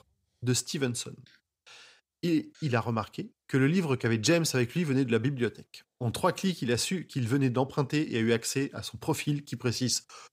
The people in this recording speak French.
de Stevenson. Et il a remarqué. Que le livre qu'avait James avec lui venait de la bibliothèque. En trois clics, il a su qu'il venait d'emprunter et a eu accès à son profil qui précise